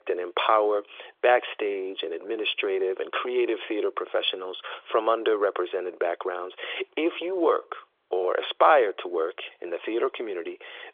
and empower backstage and administrative and creative theater professionals from underrepresented backgrounds. If you work, or aspire to work in the theater community,